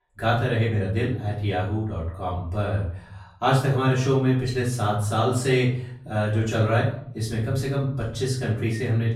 गाता रहे मेरा दिल एट याहू डॉट कॉम पर आज तक हमारे शो में पिछले सात साल से जो चल रहा है इसमें कम से कम पच्चीस कंट्री से हमने